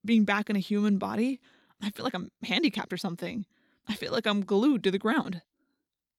being back in a human body, I feel like I'm handicapped or something. I feel like I'm glued to the ground.